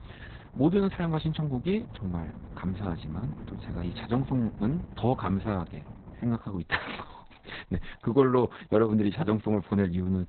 모든 사연과 신청곡이 정말 감사하지만 또 제가 이 자정송은 더 감사하게 생각하고 있다는 거. 네, 그걸로 여러분들이 자정송을 보낼 이유는